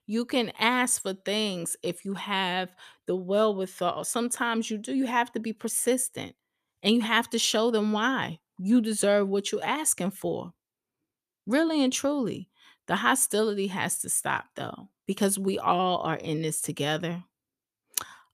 you can ask for things if you have the will with thought. Sometimes you do. You have to be persistent and you have to show them why you deserve what you're asking for. Really and truly, the hostility has to stop though. Because we all are in this together.